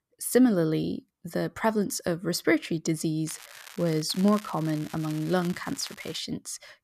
similarly, the prevalence of respiratory disease was more common among lung cancer patients